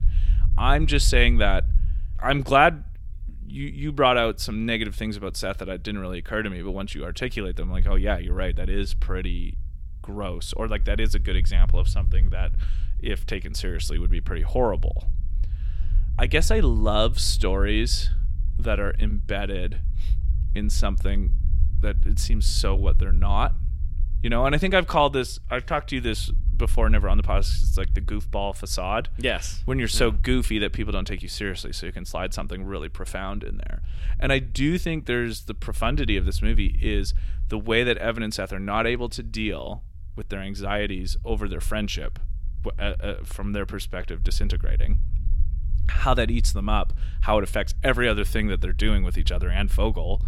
I'm just saying that I'm okay. glad you you brought out some negative things about Seth that I, didn't really occur to me, but once you articulate them, I'm like oh yeah, you're right, that is pretty gross, or like that is a good example of something that if taken seriously would be pretty horrible. I guess I love stories that are embedded in something that it seems so what they're not. You know, and I think I've called this I've talked to you this before never on the podcast, it's like the goofball facade. Yes. When you're so yeah. goofy that people don't take you seriously so you can slide something really profound in there. And I do think there's the profundity of this movie is the way that Evan and Seth are not able to deal with their anxieties over their friendship uh, uh, from their perspective disintegrating how that eats them up how it affects every other thing that they're doing with each other and fogel